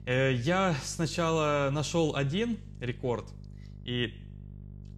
э, я сначала нашел один рекорд, и